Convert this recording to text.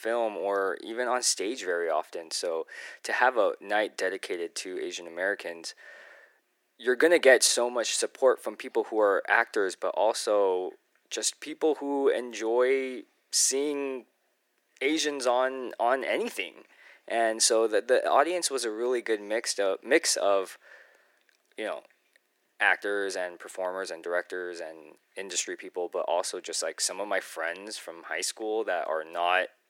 or even on stage very often. So, to have a night dedicated to Asian Americans, you're gonna get so much support from people who are actors, but also just people who enjoy seeing Asians on, on anything. And so the, the audience was a really good mix of, mix of, you know, actors and performers and directors and industry people, but also just like some of my friends from high school that are not